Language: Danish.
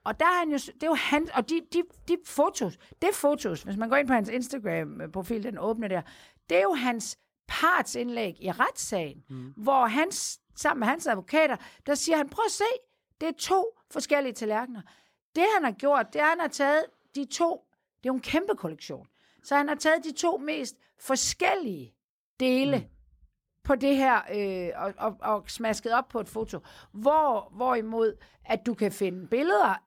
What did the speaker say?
Og der han jo, det er hans, og de, de, de fotos, det fotos hvis man går ind på hans Instagram, profil den åbne der, det er jo hans partsindlæg i retssagen, mm. hvor han sammen med hans advokater, der siger, han prøv at se, det er to forskellige tallerkener. Det han har gjort, det er han har taget de to, det er en kæmpe kollektion, så han har taget de to mest forskellige dele. Mm på det her, øh, og, og, og, smasket op på et foto. Hvor, hvorimod, at du kan finde billeder,